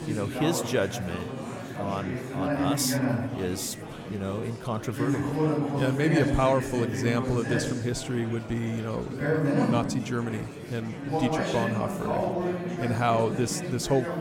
you know his judgment on on us is you know incontrovertible yeah and maybe a powerful example of this from history would be you know nazi germany and dietrich bonhoeffer and and how this this whole